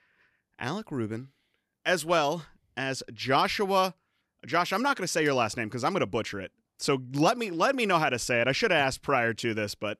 Alec Rubin, as well as Joshua. Josh, I'm not going to say your last name because I'm going to butcher it. So let me let me know how to say it. I should have asked prior to this, but